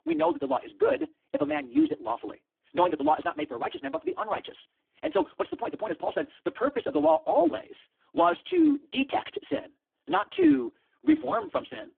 we know that the law is good if a man use it lawfully, knowing that the law is not made for a righteous man, but for the unrighteous. And so, what's the point? The point is, Paul said, the purpose of the law always was to detect sin, not to Reform from sin.